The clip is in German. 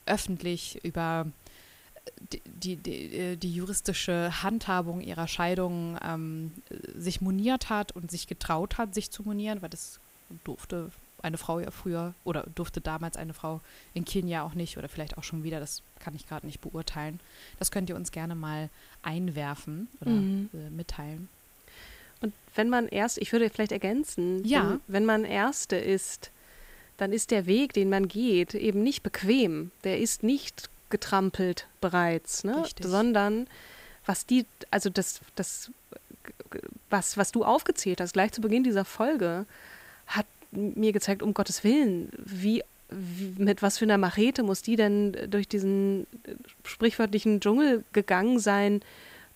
öffentlich über die, die, die juristische Handhabung ihrer Scheidung ähm, sich moniert hat und sich getraut hat, sich zu monieren, weil das durfte eine Frau ja früher oder durfte damals eine Frau in Kenia auch nicht oder vielleicht auch schon wieder, das kann ich gerade nicht beurteilen. Das könnt ihr uns gerne mal einwerfen oder mhm. äh, mitteilen. Und wenn man erst, ich würde vielleicht ergänzen, ja. wenn man erste ist, dann ist der Weg, den man geht, eben nicht bequem. Der ist nicht. Getrampelt bereits, ne? Sondern was die, also das, das was, was du aufgezählt hast, gleich zu Beginn dieser Folge, hat mir gezeigt, um Gottes Willen, wie, wie mit was für einer Marete muss die denn durch diesen sprichwörtlichen Dschungel gegangen sein,